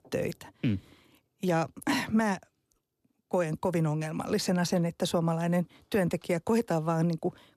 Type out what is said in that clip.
töitä. Mm. Ja mä koen kovin ongelmallisena sen, että suomalainen työntekijä koetaan vaan niin